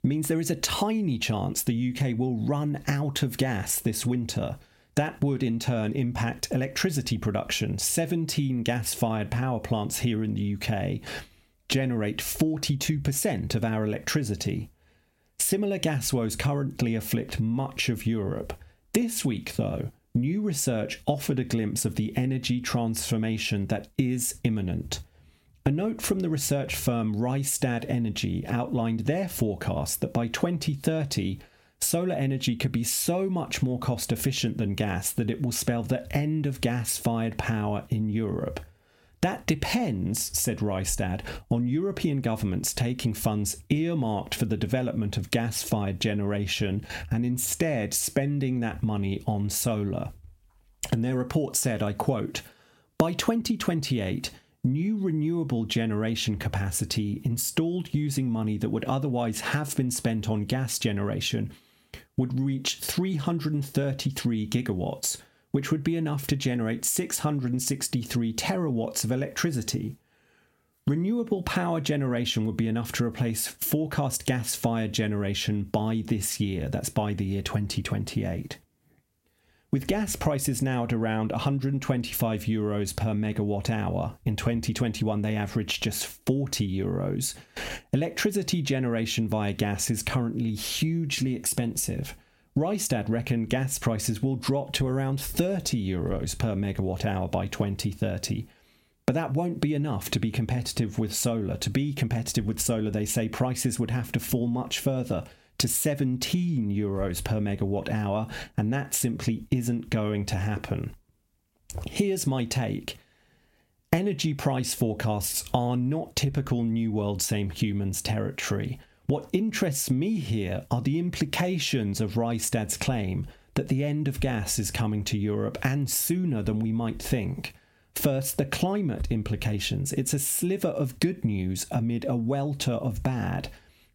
means there is a tiny chance the UK will run out of gas this winter. That would in turn impact electricity production. 17 gas fired power plants here in the UK generate 42% of our electricity. Similar gas woes currently afflict much of Europe. This week, though, new research offered a glimpse of the energy transformation that is imminent. A note from the research firm Rystad Energy outlined their forecast that by 2030, solar energy could be so much more cost efficient than gas that it will spell the end of gas-fired power in Europe. That depends, said Rystad, on European governments taking funds earmarked for the development of gas fired generation and instead spending that money on solar. And their report said, I quote By 2028, new renewable generation capacity installed using money that would otherwise have been spent on gas generation would reach 333 gigawatts. Which would be enough to generate 663 terawatts of electricity. Renewable power generation would be enough to replace forecast gas fired generation by this year, that's by the year 2028. With gas prices now at around 125 euros per megawatt hour, in 2021 they averaged just 40 euros, electricity generation via gas is currently hugely expensive. Rystad reckon gas prices will drop to around 30 euros per megawatt hour by 2030. But that won't be enough to be competitive with solar. To be competitive with solar, they say prices would have to fall much further to 17 euros per megawatt hour, and that simply isn't going to happen. Here's my take energy price forecasts are not typical New World Same Humans territory. What interests me here are the implications of Rystad's claim that the end of gas is coming to Europe and sooner than we might think. First, the climate implications. It's a sliver of good news amid a welter of bad.